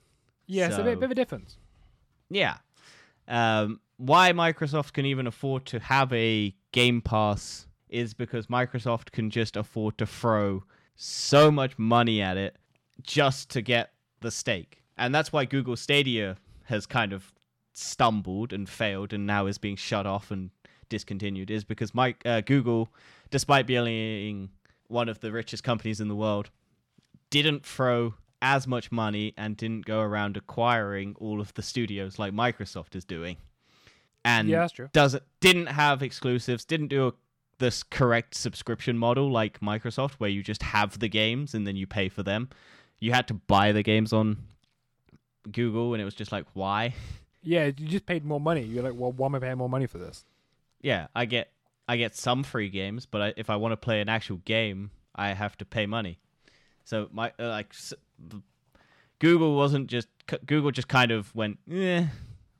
yes yeah, so, a, a bit of a difference yeah um, why microsoft can even afford to have a game pass is because microsoft can just afford to throw so much money at it just to get the stake and that's why google stadia has kind of stumbled and failed and now is being shut off and discontinued is because mike uh, google despite being one of the richest companies in the world didn't throw as much money and didn't go around acquiring all of the studios like Microsoft is doing and yeah, doesn't didn't have exclusives didn't do a, this correct subscription model like Microsoft where you just have the games and then you pay for them you had to buy the games on google and it was just like why yeah you just paid more money you're like well why am i paying more money for this yeah i get I get some free games but I, if I want to play an actual game I have to pay money. So my uh, like s- Google wasn't just c- Google just kind of went eh, we